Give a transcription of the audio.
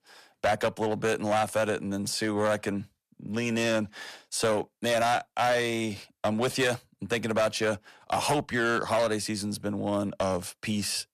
back up a little bit and laugh at it, and then see where I can lean in so man i i i'm with you i'm thinking about you i hope your holiday season's been one of peace